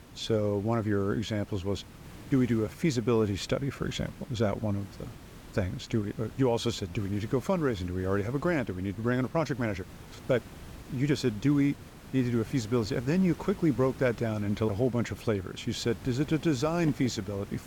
So one of your examples was, do we do a feasibility study? For example, is that one of the things? Do we? Or you also said, do we need to go fundraising? Do we already have a grant? Do we need to bring in a project manager? But you just said, do we need to do a feasibility? And then you quickly broke that down into a whole bunch of flavors. You said, is it a design feasibility,